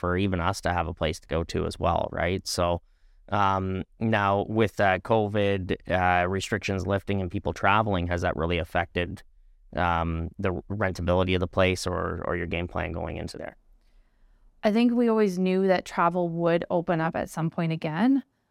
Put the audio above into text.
even us to have a place to go to as well, right? So um, now with uh, COVID uh, restrictions lifting and people traveling, has that really affected um, the rentability of the place or, or your game plan going into there? I think we always knew that travel would open up at some point again,